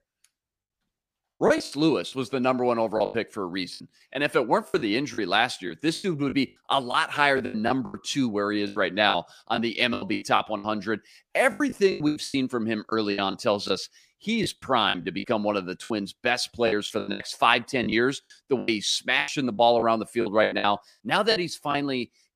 royce lewis was the number one overall pick for a reason and if it weren't for the injury last year this dude would be a lot higher than number two where he is right now on the mlb top 100 everything we've seen from him early on tells us he's primed to become one of the twins best players for the next five ten years the way he's smashing the ball around the field right now now that he's finally